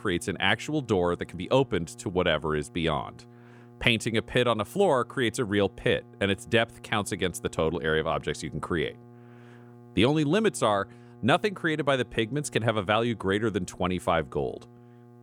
an actual door that can be opened to whatever is beyond. Painting a pit on a floor creates a real pit, and its depth counts against the total area of objects you can create. The only limits are nothing created by the pigments can have a value greater than 25 gold.